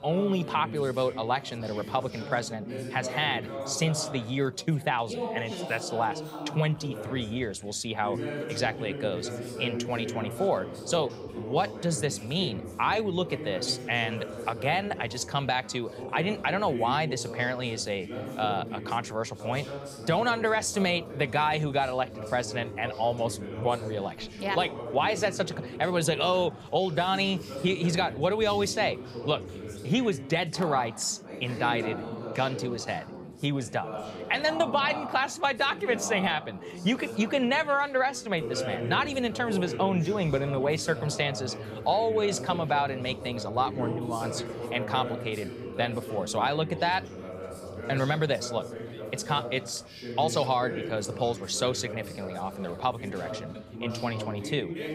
only popular vote election that a Republican president has had since the year 2000. And it's, hmm. that's the last 23 years. We'll see how exactly it goes in 2024. So what does this mean? I would look at this and Again, I just come back to I didn't I don't know why this apparently is a, uh, a controversial point. Don't underestimate the guy who got elected president and almost won reelection. Yeah like why is that such a everybody's like, oh old Donny, he, he's got what do we always say? Look, he was dead to rights, indicted, gun to his head he was done. And then the Biden classified documents thing happened. You can you can never underestimate this man. Not even in terms of his own doing, but in the way circumstances always come about and make things a lot more nuanced and complicated than before. So I look at that and remember this. Look, it's com- it's also hard because the polls were so significantly off in the Republican direction in 2022.